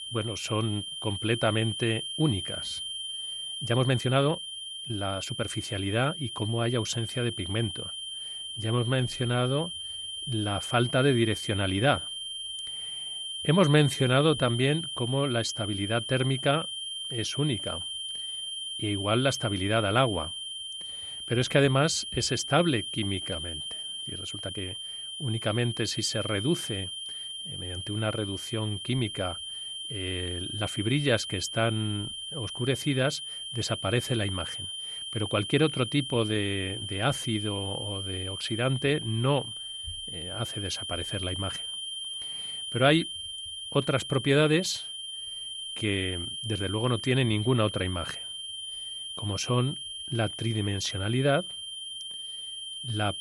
Bueno, son completamente únicas. Ya hemos mencionado la superficialidad y cómo hay ausencia de pigmentos. Ya hemos mencionado la falta de direccionalidad. Hemos mencionado también cómo la estabilidad térmica es única. E igual la estabilidad al agua. Pero es que además es estable químicamente. Y es resulta que únicamente si se reduce eh, mediante una reducción química, las fibrillas que están oscurecidas desaparece la imagen, pero cualquier otro tipo de, de ácido o de oxidante no eh, hace desaparecer la imagen. Pero hay otras propiedades que desde luego no tiene ninguna otra imagen, como son la tridimensionalidad, la